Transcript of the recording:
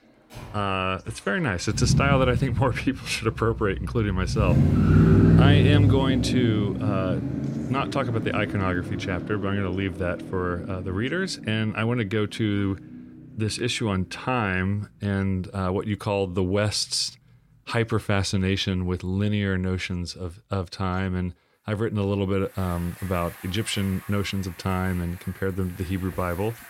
uh, it's very nice. It's a style that I think more people should appropriate including myself. I am going to uh not talk about the iconography chapter, but I'm going to leave that for uh, the readers. And I want to go to this issue on time and uh, what you call the West's hyper fascination with linear notions of of time. And I've written a little bit um, about Egyptian notions of time and compared them to the Hebrew Bible.